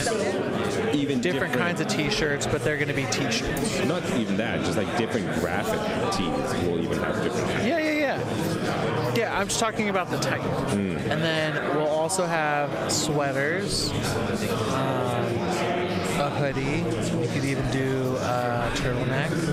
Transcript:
Even different, different kinds of t-shirts but they're gonna be t-shirts not even that just like different graphic tees will even have different patterns yeah, yeah yeah yeah yeah i'm just talking about the type mm. and then we'll also have sweaters um a hoodie you could even do a turtleneck